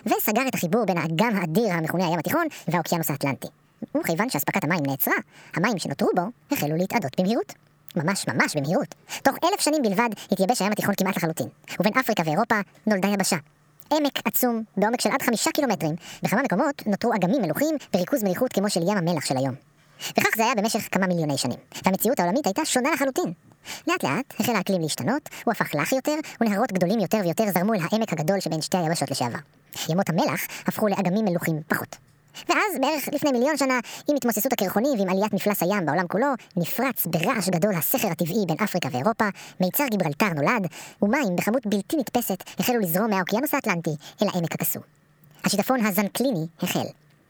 וסגר את החיבור בין האגם האדיר המכונה הים התיכון והאוקיינוס האטלנטי. וכיוון שאספקת המים נעצרה, המים שנותרו בו החלו להתאדות במהירות. ממש ממש במהירות. תוך אלף שנים בלבד התייבש הים התיכון כמעט לחלוטין, ובין אפריקה ואירופה נולדה יבשה. עמק עצום, בעומק של עד חמישה קילומטרים, בכמה מקומות נותרו אגמים מלוכים בריכוז מליחות כמו של ים המלח של היום. וכך זה היה במשך כמה מיליוני שנים, והמציאות העולמית הייתה שונה לחלוטין. לאט לאט החל האקלים להשתנות, הוא הפך לחי יותר, ונהרות גדולים יותר ויותר זרמו אל העמק הגדול שבין שתי היבשות לשעבר. ימות המלח הפכו לאגמים מלוכים פחות. ואז בערך לפני מיליון שנה, עם התמוססות הקרחונים ועם עליית מפלס הים בעולם כולו, נפרץ ברעש גדול הסכר הטבעי בין אפריקה ואירופה, מיצר גיברלטר נולד, ומים בחמות בלתי נתפסת החלו לזרום מהאוקיינוס האטלנטי אל העמק הקסור. השיטפון הזנקליני החל.